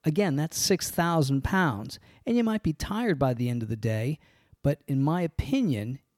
Again, that's 6,000 pounds, and you might be tired by the end of the day, but in my opinion,